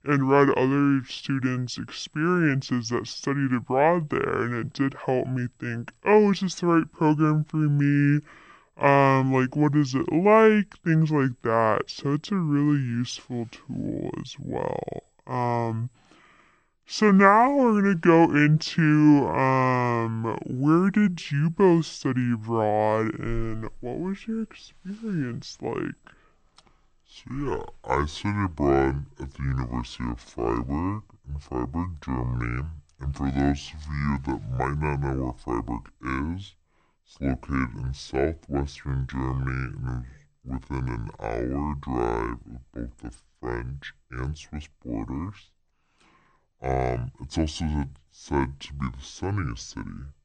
and read other students' experiences that studied abroad there, and it did help me think, oh, is this the right program for me? Um, um, like, what is it like? Things like that. So, it's a really useful tool as well. Um, so, now we're going to go into um, where did you both study abroad and what was your experience like? So, yeah, I studied abroad at the University of Freiburg in Freiburg, Germany. And for those of you that might not know where Freiburg is, it's located in southwestern Germany and within an hour drive of both the French and Swiss borders. Um, it's also said to be the sunniest city